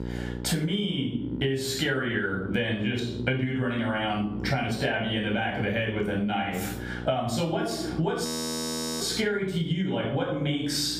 to me is scarier than just a dude running around trying to stab you in the back of the head with a knife um so what's what's scary to you like what makes